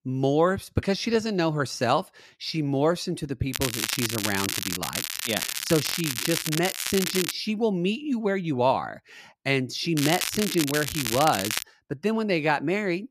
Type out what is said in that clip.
Morphs because she doesn't know herself. She morphs into the people that she's around to be liked. Yeah. So she just met Sinjin. She will meet you where you are, and she met sinjin where he was. But then when they got married,